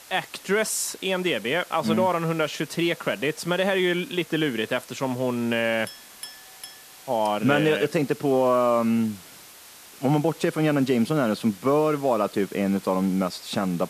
Actress, EMDB, alltså mm. då har hon 123 credits. Men det här är ju lite lurigt eftersom hon eh, har... Men jag tänkte på, om man bortser från gärnan Jameson här, som bör vara typ en utav de mest kända